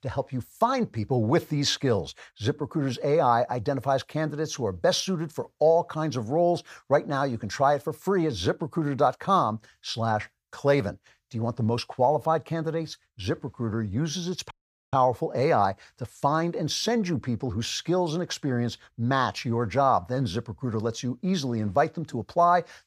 to help you find people with these skills. ZipRecruiter's AI identifies candidates who are best suited for all kinds of roles. Right now, you can try it for free at ziprecruiter.com slash Clavin. Do you want the most qualified candidates? ZipRecruiter uses its powerful AI to find and send you people whose skills and experience match your job. Then ZipRecruiter lets you easily invite them to apply